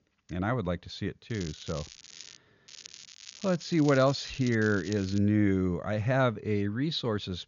and I would like to see it too. So let's see what else here is new. i have a resources